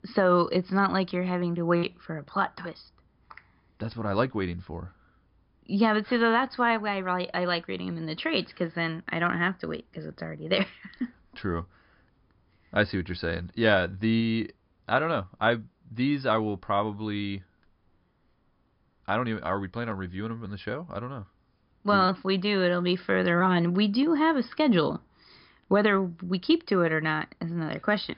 so it's not like you're having to wait for a plot twist. That's what I like waiting for. Yeah, but see, so that's why I, write, I like reading them in the trades, because then I don't have to wait, because it's already there. True. I see what you're saying. Yeah, the. I don't know. I these I will probably. I don't even. Are we planning on reviewing them in the show? I don't know. Well, Mm. if we do, it'll be further on. We do have a schedule. Whether we keep to it or not is another question.